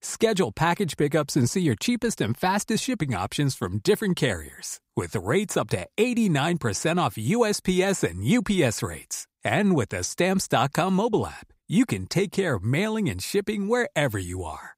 Schedule package pickups and see your cheapest and fastest shipping options from different carriers. With rates up to 89% off USPS and UPS rates. And with the Stamps.com mobile app, you can take care of mailing and shipping wherever you are.